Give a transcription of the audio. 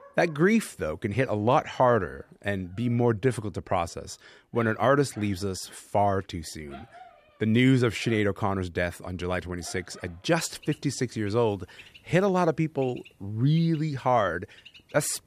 That grief, though, can hit a lot harder and be more difficult to process when an artist leaves us far too soon. The news of Sinead O'Connor's death on July 26 at just 56 years old hit a lot of people really hard,